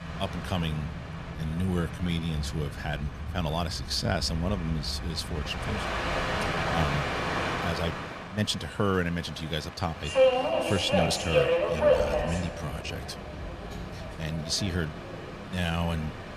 up and coming and newer comedians who have had found a lot of success and one of them is is Fortune Feemster, um, as I mentioned to her and I mentioned to you guys up top I first noticed her in uh, the Mindy Project, and you see her. Now and